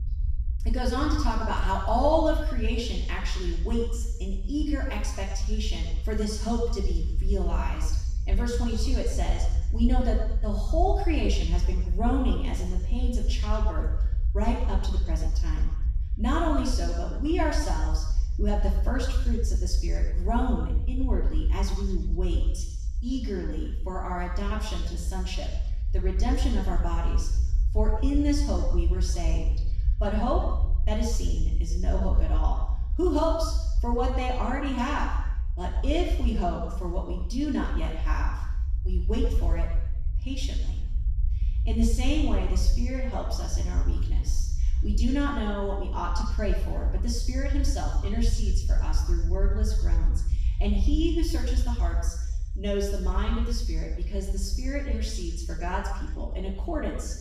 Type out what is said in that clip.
it goes on to talk about how all of creation actually waits in eager expectation for this hope to be realized in verse 22 it says we know that the whole creation has been groaning as in the pains of childbirth Right up to the present time. Not only so, but we ourselves who have the first fruits of the Spirit groan inwardly as we wait eagerly for our adoption to sonship, the redemption of our bodies. For in this hope we were saved. But hope that is seen is no hope at all. Who hopes for what they already have? But if we hope for what we do not yet have, we wait for it patiently. In the same way, the Spirit helps us in our weakness. We do not know what we ought to pray for, but the Spirit Himself intercedes for us through wordless groans. And He who searches the hearts knows the mind of the Spirit, because the Spirit intercedes for God's people in accordance